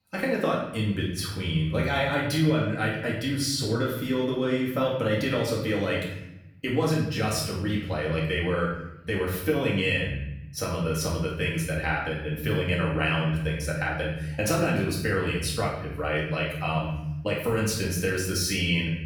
i kind of thought in between like i, I do on I, I do sort of feel the way you felt but i did also feel like it wasn't just a replay like they were they were filling in some of the some of the things that happened and filling in around things that happened and sometimes it was fairly instructive right like um like for instance there's the scene